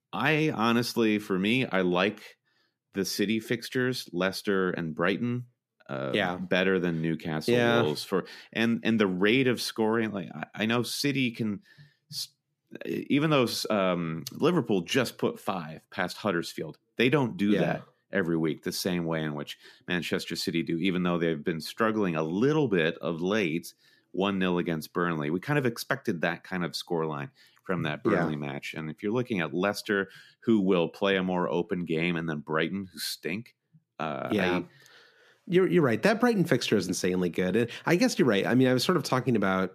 I I honestly for me I like the city fixtures Leicester and Brighton uh, yeah, better than Newcastle yeah. rules for and, and the rate of scoring. Like I, I know City can, even though um, Liverpool just put five past Huddersfield, they don't do yeah. that every week. The same way in which Manchester City do, even though they've been struggling a little bit of late. One 0 against Burnley, we kind of expected that kind of scoreline from that Burnley yeah. match. And if you're looking at Leicester, who will play a more open game, and then Brighton, who stink, uh, yeah. Man, you're you're right. That Brighton fixture is insanely good. And I guess you're right. I mean, I was sort of talking about